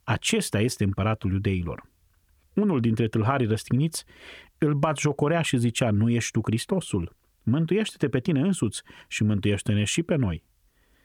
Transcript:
Acesta este împăratul iudeilor. Unul dintre tâlharii răstigniți îl bat jocorea și zicea, Nu ești tu Hristosul? Mântuiește-te pe tine însuți și mântuiește-ne și pe noi.